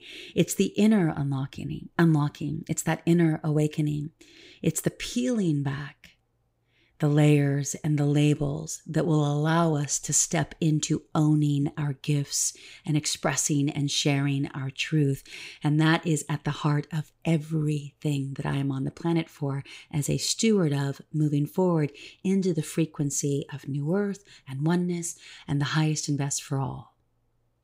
it's the inner unlocking unlocking. It's that inner awakening. It's the peeling back. The layers and the labels that will allow us to step into owning our gifts and expressing and sharing our truth, and that is at the heart of everything that I am on the planet for as a steward of moving forward into the frequency of New Earth and oneness and the highest and best for all.